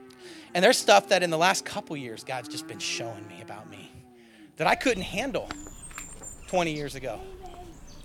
And there's stuff that in the last couple years God's just been showing me about me that I couldn't handle 20 years ago.